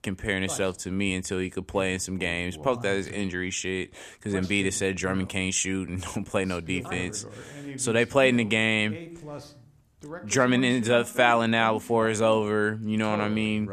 comparing himself to me until he could play in some games." Poked at his injury shit because Embiid has said Drummond can't shoot and don't play no defense. So they played in the game. Drummond ends up fouling now before it's over. You know what I mean?